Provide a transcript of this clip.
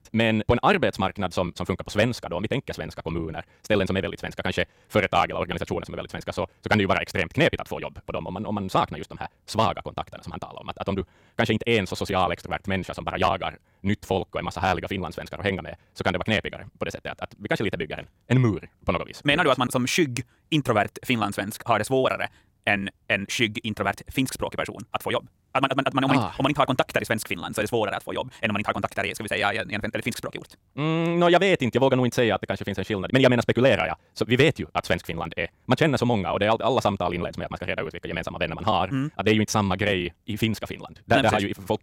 Men på en arbetsmarknad som, som funkar på svenska, då, om vi tänker svenska kommuner, ställen som är väldigt svenska, kanske företag eller organisationer som är väldigt svenska, så, så kan det ju vara extremt knepigt att få jobb på dem om man, om man saknar just de här svaga kontakterna som han talar om. Att, att om du kanske inte är en så social, extrovert människa som bara jagar nytt folk och en massa härliga finlandssvenskar att hänga med, så kan det vara knepigare på det sättet. att, att Vi kanske lite bygger en, en mur på något vis. Menar du att man som skygg, introvert finlandssvensk har det svårare än en skygg, introvert finskspråkig person att få jobb? Om man inte har kontakter i svensk Finland så är det svårare att få jobb, än om man inte har kontakter i, ska vi säga, i en, en, en, en, en finskspråkig ort? men mm, no, jag vet inte. Jag vågar nog inte säga att det kanske finns en skillnad. Men jag menar, spekulera jag. Så vi vet ju att Svensk Finland är... Man känner så många och det är all, alla samtal inleds med att man ska reda ut vilka gemensamma vänner man har. Mm. Att Det är ju inte samma grej i finska Finland. Där, Nej, där har ju, folk